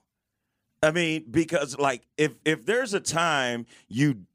i mean because like if if there's a time you